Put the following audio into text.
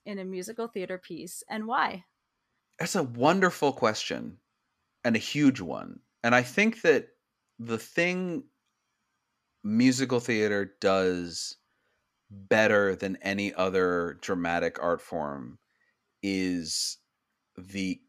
in a musical theater piece and why? That's a wonderful question and a huge one. And I think that the thing musical theater does better than any other dramatic art form is the